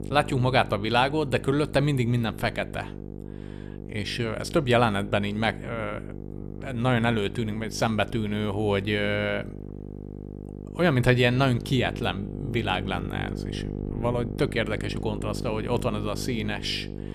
látjuk magát a világot, de körülötte mindig minden fekete. És ö, ez több jelenetben így meg ö, nagyon előtűnik, vagy szembetűnő, hogy ö, olyan, mintha egy ilyen nagyon kietlen világ lenne ez és Valahogy tök érdekes a kontraszta, hogy ott van ez a színes,